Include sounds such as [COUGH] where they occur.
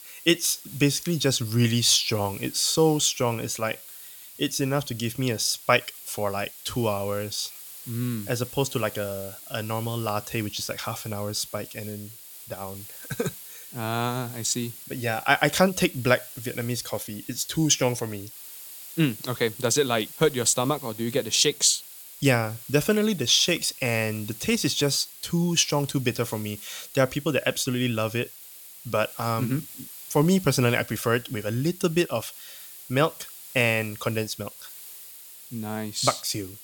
it's basically just really strong. It's so strong. It's like, it's enough to give me a spike for like two hours, mm. as opposed to like a, a normal latte, which is like half an hour spike and then down. [LAUGHS] ah, I see. But yeah, I, I can't take black Vietnamese coffee. It's too strong for me. Mm, okay. Does it like hurt your stomach or do you get the shakes? Yeah, definitely the shakes and the taste is just too strong, too bitter for me. There are people that absolutely love it, but um mm-hmm. for me personally I prefer it with a little bit of milk and condensed milk. Nice. Bac siu,